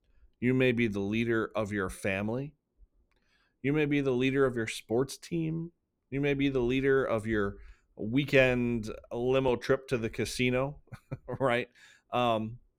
You may be the leader of your family. You may be the leader of your sports team. You may be the leader of your weekend limo trip to the casino, right? Um,